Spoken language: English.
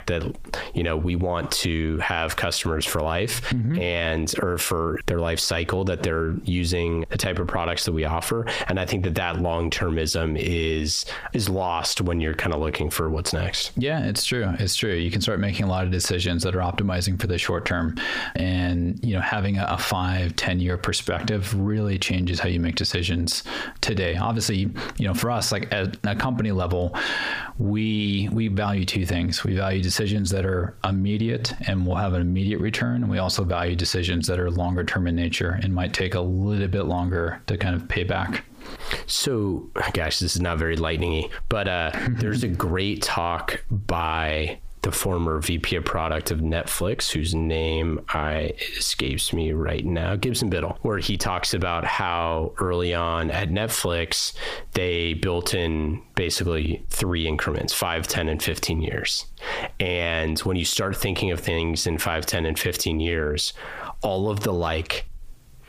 that you know we want to have customers for life, mm-hmm. and or for their life cycle that they're using the type of products that we offer, and I think that that long termism is is lost when you're kind of looking for what's next. Yeah, it's true. It's true. You can start making a lot of decisions that are optimizing for the short term. And, you know, having a five, ten year perspective really changes how you make decisions today. Obviously, you know, for us, like at a company level, we we value two things. We value decisions that are immediate and will have an immediate return. And we also value decisions that are longer term in nature and might take a little bit longer to kind of pay back so gosh this is not very lightningy but uh, there's a great talk by the former vp of product of netflix whose name I escapes me right now gibson biddle where he talks about how early on at netflix they built in basically three increments 5 10 and 15 years and when you start thinking of things in 5 10 and 15 years all of the like